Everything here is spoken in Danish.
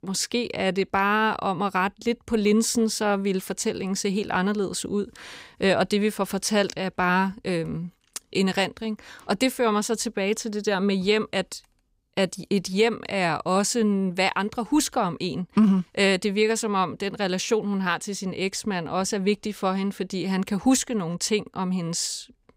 måske er det bare om at rette lidt på linsen, så vil fortællingen se helt anderledes ud. Og det vi får fortalt er bare øhm, en erindring. Og det fører mig så tilbage til det der med hjem, at at et hjem er også en, hvad andre husker om en. Mm-hmm. Det virker som om, den relation, hun har til sin eksmand, også er vigtig for hende, fordi han kan huske nogle ting om hendes,